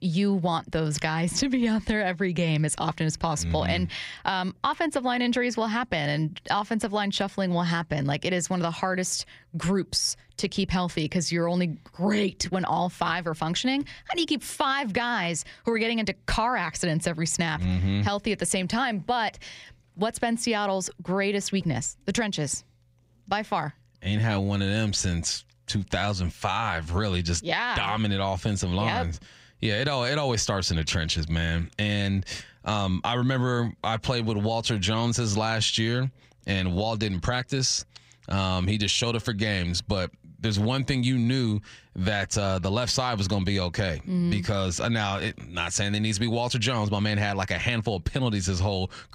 you want those guys to be out there every game as often as possible. Mm-hmm. And um, offensive line injuries will happen and offensive line shuffling will happen. Like it is one of the hardest groups to keep healthy because you're only great when all five are functioning. How do you keep five guys who are getting into car accidents every snap mm-hmm. healthy at the same time? But what's been Seattle's greatest weakness? The trenches, by far. Ain't had one of them since 2005, really, just yeah. dominant offensive lines. Yep. Yeah, it all it always starts in the trenches, man. And um, I remember I played with Walter Jones his last year, and Walt didn't practice. Um, he just showed up for games. But there's one thing you knew that uh, the left side was going to be okay mm-hmm. because uh, now, it, not saying they needs to be Walter Jones. But my man had like a handful of penalties his whole